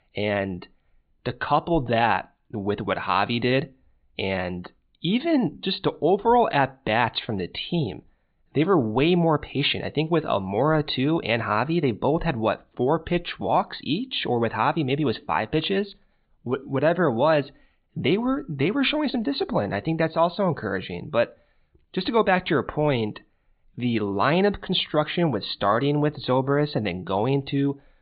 And to couple that with what Javi did, and even just the overall at bats from the team. They were way more patient. I think with Amora too and Javi, they both had what, four pitch walks each? Or with Javi, maybe it was five pitches? Wh- whatever it was, they were they were showing some discipline. I think that's also encouraging. But just to go back to your point, the lineup construction was starting with Zobris and then going to